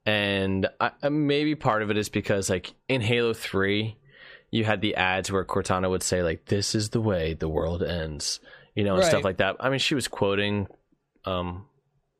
and I, maybe part of it is because like in halo 3 you had the ads where cortana would say like this is the way the world ends you know and right. stuff like that i mean she was quoting um